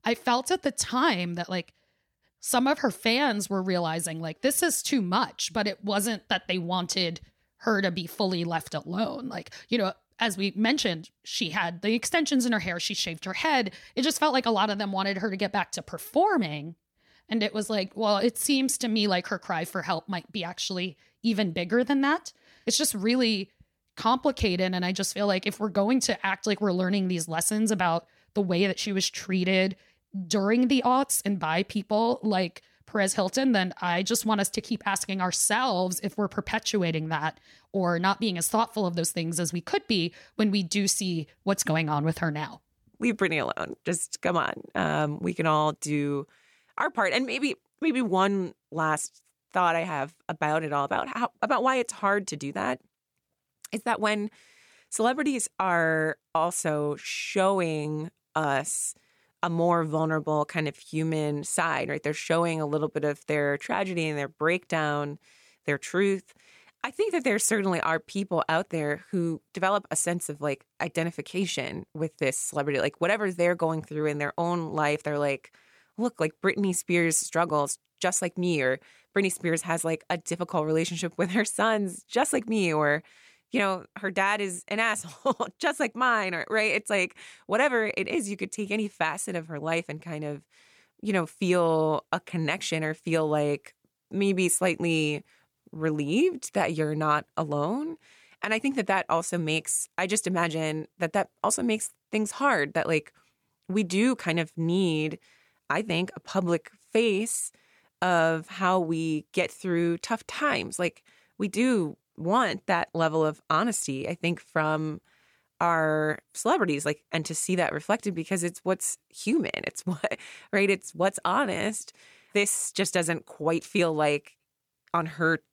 I felt at the time that like some of her fans were realizing like this is too much, but it wasn't that they wanted her to be fully left alone. Like, you know, as we mentioned, she had the extensions in her hair. She shaved her head. It just felt like a lot of them wanted her to get back to performing. And it was like, well, it seems to me like her cry for help might be actually even bigger than that. It's just really complicated. And I just feel like if we're going to act like we're learning these lessons about the way that she was treated during the aughts and by people, like, perez hilton then i just want us to keep asking ourselves if we're perpetuating that or not being as thoughtful of those things as we could be when we do see what's going on with her now leave brittany alone just come on um, we can all do our part and maybe maybe one last thought i have about it all about how about why it's hard to do that is that when celebrities are also showing us a more vulnerable kind of human side right they're showing a little bit of their tragedy and their breakdown their truth i think that there certainly are people out there who develop a sense of like identification with this celebrity like whatever they're going through in their own life they're like look like brittany spears struggles just like me or brittany spears has like a difficult relationship with her sons just like me or you know, her dad is an asshole just like mine, right? It's like whatever it is, you could take any facet of her life and kind of, you know, feel a connection or feel like maybe slightly relieved that you're not alone. And I think that that also makes, I just imagine that that also makes things hard. That like we do kind of need, I think, a public face of how we get through tough times. Like we do. Want that level of honesty, I think, from our celebrities, like, and to see that reflected because it's what's human. It's what, right? It's what's honest. This just doesn't quite feel like on her